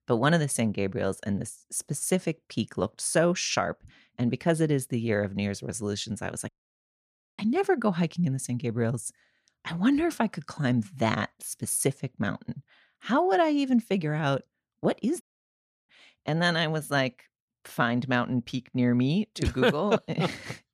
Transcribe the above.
but one of the San Gabriels. And this specific peak looked so sharp. And because it is the year of New Year's resolutions, I was like, wonder—I never go hiking in the San Gabriels. I wonder if I could climb that specific mountain how would i even figure out what is and then i was like find mountain peak near me to google